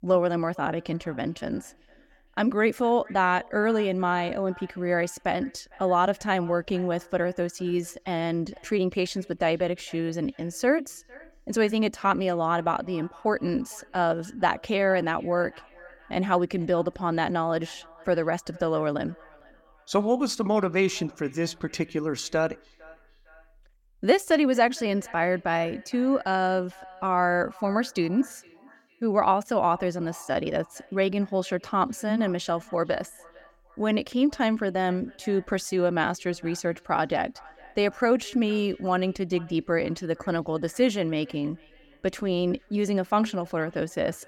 lower limb orthotic interventions. I'm grateful that early in my OMP career, I spent a lot of time working with foot orthoses and treating patients with diabetic shoes and inserts. And so I think it taught me a lot about the importance of that care and that work and how we can build upon that knowledge for the rest of the lower limb. So, what was the motivation for this particular study? This study was actually inspired by two of our former students who were also authors on the study that's Reagan Holscher Thompson and Michelle Forbes. When it came time for them to pursue a master's research project, they approached me wanting to dig deeper into the clinical decision making between using a functional foot orthosis